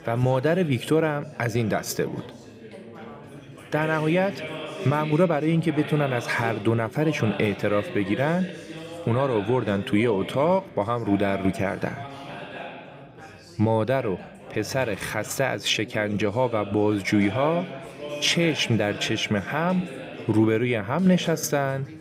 و مادر ویکتور هم از این دسته بود در نهایت مأمورا برای اینکه بتونن از هر دو نفرشون اعتراف بگیرن اونا رو وردن توی اتاق با هم رو در رو کردن مادر و پسر خسته از شکنجه ها و بازجویی ها چشم در چشم هم روبروی هم نشستن